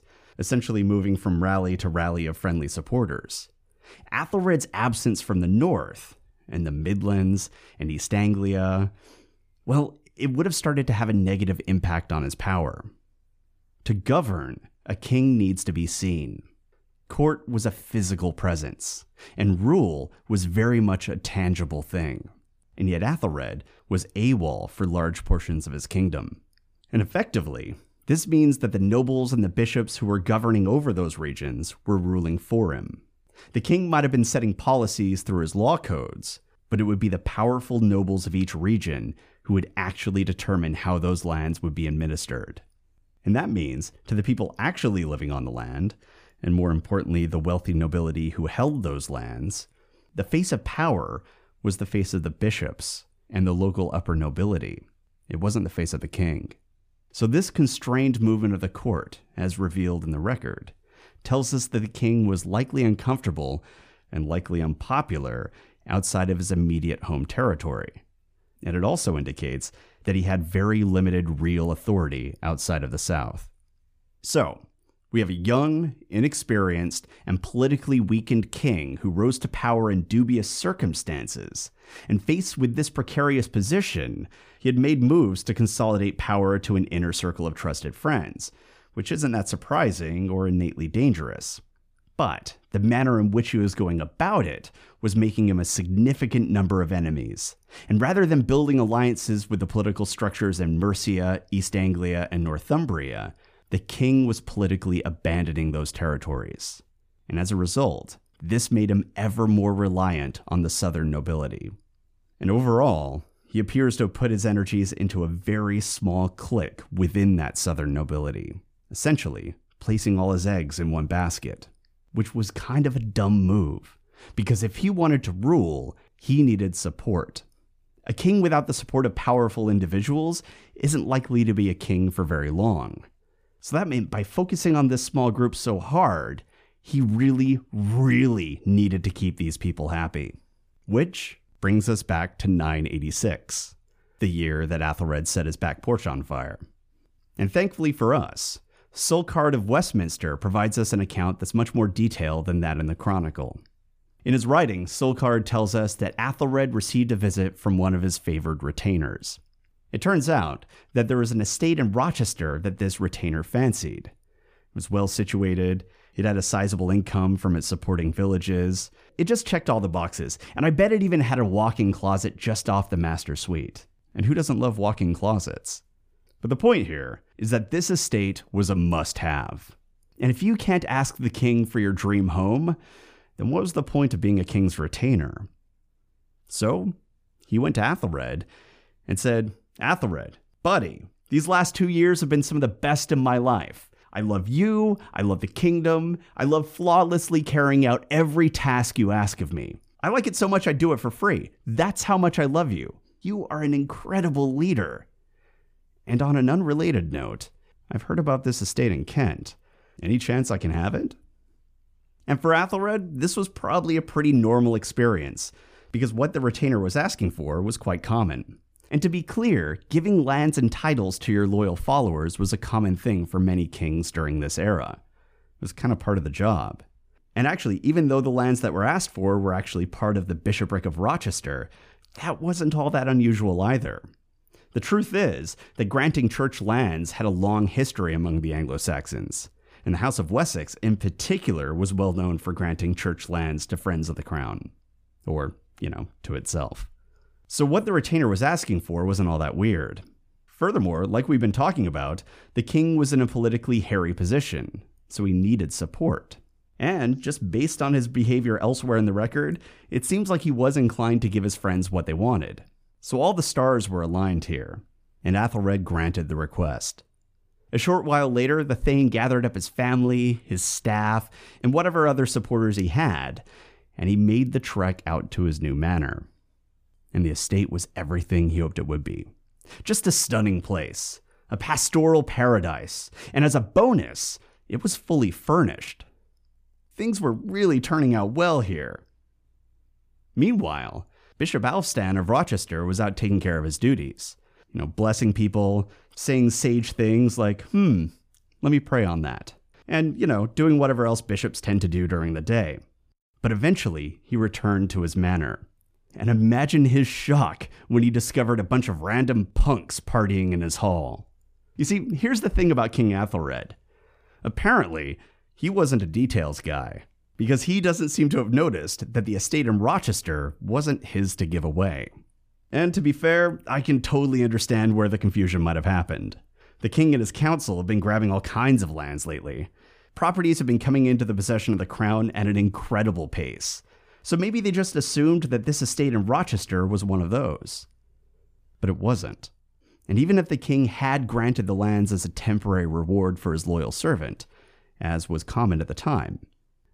essentially moving from rally to rally of friendly supporters, Athelred's absence from the north. And the Midlands and East Anglia, well, it would have started to have a negative impact on his power. To govern, a king needs to be seen. Court was a physical presence, and rule was very much a tangible thing. And yet, Athelred was AWOL for large portions of his kingdom. And effectively, this means that the nobles and the bishops who were governing over those regions were ruling for him. The king might have been setting policies through his law codes, but it would be the powerful nobles of each region who would actually determine how those lands would be administered. And that means to the people actually living on the land, and more importantly, the wealthy nobility who held those lands, the face of power was the face of the bishops and the local upper nobility. It wasn't the face of the king. So, this constrained movement of the court, as revealed in the record, Tells us that the king was likely uncomfortable and likely unpopular outside of his immediate home territory. And it also indicates that he had very limited real authority outside of the South. So, we have a young, inexperienced, and politically weakened king who rose to power in dubious circumstances. And faced with this precarious position, he had made moves to consolidate power to an inner circle of trusted friends. Which isn't that surprising or innately dangerous. But the manner in which he was going about it was making him a significant number of enemies. And rather than building alliances with the political structures in Mercia, East Anglia, and Northumbria, the king was politically abandoning those territories. And as a result, this made him ever more reliant on the southern nobility. And overall, he appears to have put his energies into a very small clique within that southern nobility. Essentially, placing all his eggs in one basket, which was kind of a dumb move, because if he wanted to rule, he needed support. A king without the support of powerful individuals isn't likely to be a king for very long. So that meant by focusing on this small group so hard, he really, really needed to keep these people happy. Which brings us back to 986, the year that Athelred set his back porch on fire. And thankfully for us, Solcard of Westminster provides us an account that's much more detailed than that in the Chronicle. In his writing, Solcard tells us that Athelred received a visit from one of his favored retainers. It turns out that there was an estate in Rochester that this retainer fancied. It was well situated, it had a sizable income from its supporting villages. It just checked all the boxes, and I bet it even had a walk-in closet just off the master suite. And who doesn't love walk-in closets? But the point here is that this estate was a must have. And if you can't ask the king for your dream home, then what was the point of being a king's retainer? So he went to Athelred and said, Athelred, buddy, these last two years have been some of the best in my life. I love you, I love the kingdom, I love flawlessly carrying out every task you ask of me. I like it so much I do it for free. That's how much I love you. You are an incredible leader. And on an unrelated note, I've heard about this estate in Kent. Any chance I can have it? And for Athelred, this was probably a pretty normal experience, because what the retainer was asking for was quite common. And to be clear, giving lands and titles to your loyal followers was a common thing for many kings during this era. It was kind of part of the job. And actually, even though the lands that were asked for were actually part of the bishopric of Rochester, that wasn't all that unusual either. The truth is that granting church lands had a long history among the Anglo Saxons, and the House of Wessex in particular was well known for granting church lands to friends of the crown. Or, you know, to itself. So, what the retainer was asking for wasn't all that weird. Furthermore, like we've been talking about, the king was in a politically hairy position, so he needed support. And, just based on his behavior elsewhere in the record, it seems like he was inclined to give his friends what they wanted. So all the stars were aligned here, and Athelred granted the request. A short while later, the Thane gathered up his family, his staff, and whatever other supporters he had, and he made the trek out to his new manor. And the estate was everything he hoped it would be. Just a stunning place, a pastoral paradise, and as a bonus, it was fully furnished. Things were really turning out well here. Meanwhile, Bishop Alfstan of Rochester was out taking care of his duties. You know, blessing people, saying sage things like, hmm, let me pray on that. And, you know, doing whatever else bishops tend to do during the day. But eventually, he returned to his manor. And imagine his shock when he discovered a bunch of random punks partying in his hall. You see, here's the thing about King Athelred apparently, he wasn't a details guy. Because he doesn't seem to have noticed that the estate in Rochester wasn't his to give away. And to be fair, I can totally understand where the confusion might have happened. The king and his council have been grabbing all kinds of lands lately. Properties have been coming into the possession of the crown at an incredible pace. So maybe they just assumed that this estate in Rochester was one of those. But it wasn't. And even if the king had granted the lands as a temporary reward for his loyal servant, as was common at the time,